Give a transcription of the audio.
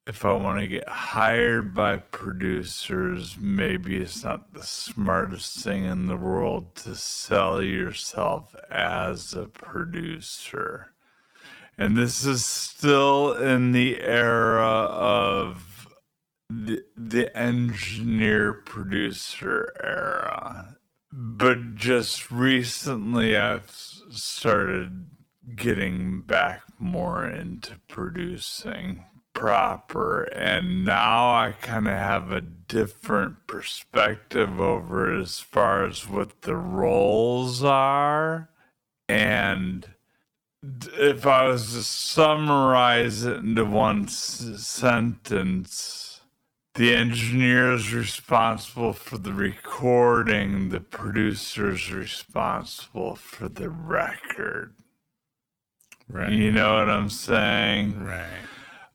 if i want to get hired by producers maybe it's not the smartest thing in the world to sell yourself as a producer and this is still in the era of the, the engineer producer era but just recently i've started getting back more into producing proper and now i kind of have a different perspective over it as far as what the roles are and if i was to summarize it into one s- sentence the engineer is responsible for the recording the producer is responsible for the record right. you know what i'm saying right